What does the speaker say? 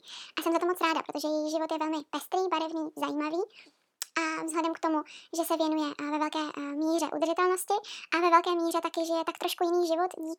A jsem za to moc ráda, protože její život je velmi pestrý, barevný, zajímavý a vzhledem k tomu, že se věnuje ve velké míře udržitelnosti a ve velké míře taky žije tak trošku jiný život